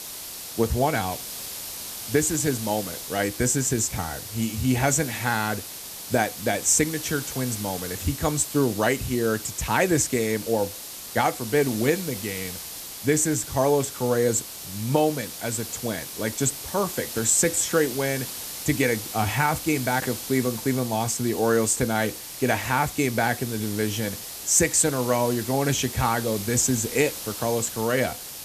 with one out. This is his moment, right? This is his time. He, he hasn't had that, that signature twins moment. If he comes through right here to tie this game or God forbid, win the game. This is Carlos Correa's moment as a twin. Like, just perfect. Their sixth straight win to get a, a half game back of Cleveland. Cleveland lost to the Orioles tonight. Get a half game back in the division. Six in a row. You're going to Chicago. This is it for Carlos Correa.